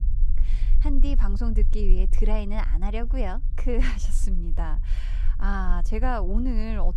한디 방송 듣기 위해 드라이는 안 하려고요. 하셨습니다 아~ 제가 오늘